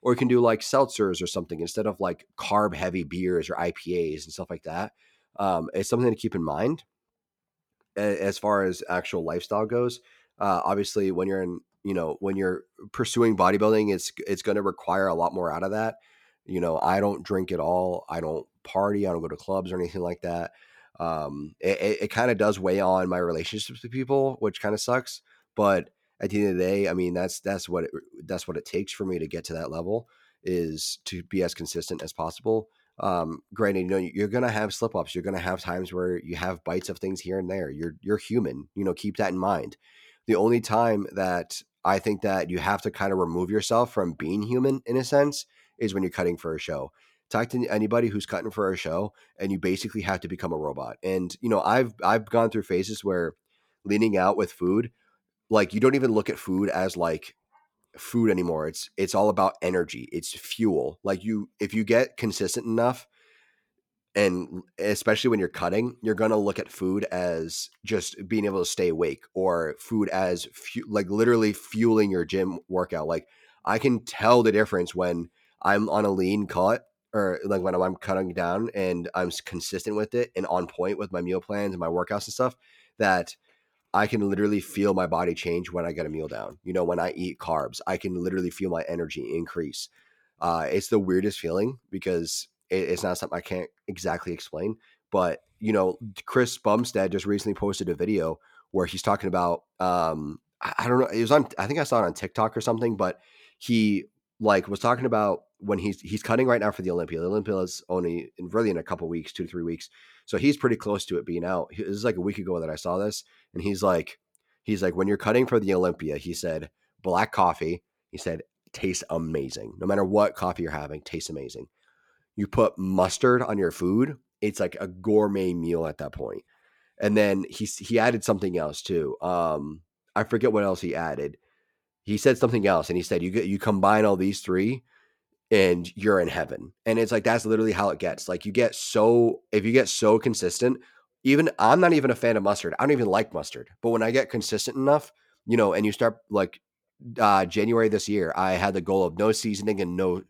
or you can do like seltzers or something instead of like carb heavy beers or IPAs and stuff like that. Um, it's something to keep in mind, as far as actual lifestyle goes. Uh, obviously, when you're in, you know, when you're pursuing bodybuilding, it's it's going to require a lot more out of that. You know, I don't drink at all. I don't party. I don't go to clubs or anything like that. Um, it it, it kind of does weigh on my relationships with people, which kind of sucks. But at the end of the day, I mean, that's that's what it, that's what it takes for me to get to that level is to be as consistent as possible um granted you know you're gonna have slip ups you're gonna have times where you have bites of things here and there you're you're human you know keep that in mind the only time that i think that you have to kind of remove yourself from being human in a sense is when you're cutting for a show talk to anybody who's cutting for a show and you basically have to become a robot and you know i've i've gone through phases where leaning out with food like you don't even look at food as like food anymore it's it's all about energy it's fuel like you if you get consistent enough and especially when you're cutting you're going to look at food as just being able to stay awake or food as fu- like literally fueling your gym workout like i can tell the difference when i'm on a lean cut or like when I'm cutting down and i'm consistent with it and on point with my meal plans and my workouts and stuff that i can literally feel my body change when i get a meal down you know when i eat carbs i can literally feel my energy increase uh, it's the weirdest feeling because it, it's not something i can't exactly explain but you know chris bumstead just recently posted a video where he's talking about um, I, I don't know it was on i think i saw it on tiktok or something but he like was talking about when he's he's cutting right now for the Olympia. The Olympia is only in, really in a couple of weeks, two to three weeks, so he's pretty close to it being out. It was like a week ago that I saw this, and he's like, he's like, when you're cutting for the Olympia, he said black coffee. He said tastes amazing. No matter what coffee you're having, tastes amazing. You put mustard on your food; it's like a gourmet meal at that point. And then he he added something else too. Um, I forget what else he added. He said something else and he said you get you combine all these three and you're in heaven. And it's like that's literally how it gets. Like you get so if you get so consistent, even I'm not even a fan of mustard. I don't even like mustard. But when I get consistent enough, you know, and you start like uh January this year, I had the goal of no seasoning and no